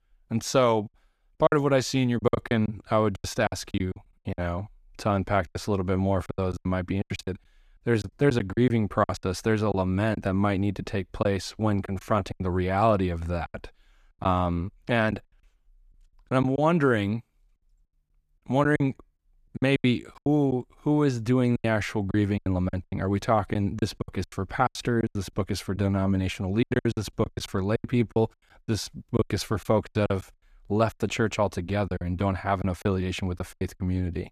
and so part of what I see in your book, and I would just ask you, you know, to unpack this a little bit more for those that might be interested. There's there's a grieving process. There's a lament that might need to take place when confronting the reality of that, um, and and I'm wondering, wondering. Maybe who who is doing the actual grieving and lamenting? Are we talking? This book is for pastors. This book is for denominational leaders. This book is for lay people. This book is for folks that have left the church altogether and don't have an affiliation with the faith community.